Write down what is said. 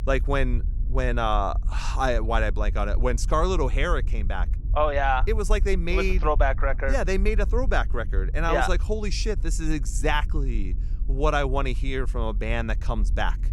like when when uh I, why did I blank on it when Scarlet O'Hara came back. Oh yeah. It was like they made a the throwback record. Yeah, they made a throwback record and I yeah. was like, "Holy shit, this is exactly what I want to hear from a band that comes back."